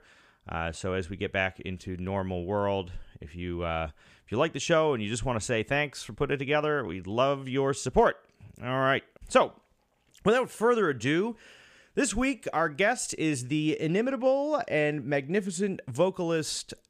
Uh, so as we get back into normal world, if you uh, if you like the show and you just want to say thanks for putting it together, we'd love your support. All right. So, without further ado, this week our guest is the inimitable and magnificent vocalist